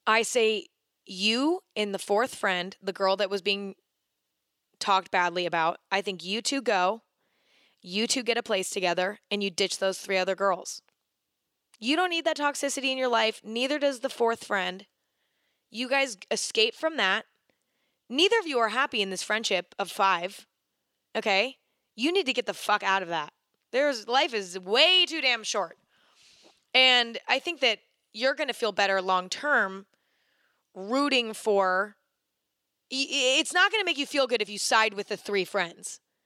I say you and the fourth friend, the girl that was being talked badly about, I think you two go, you two get a place together, and you ditch those three other girls. You don't need that toxicity in your life, neither does the fourth friend. You guys escape from that. Neither of you are happy in this friendship of five. Okay? You need to get the fuck out of that. There's life is way too damn short. And I think that you're gonna feel better long-term rooting for, it's not gonna make you feel good if you side with the three friends